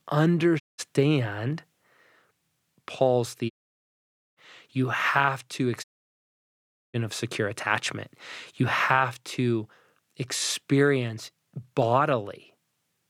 understand paul's theology you have to experience revelation of secure attachment you have to experience bodily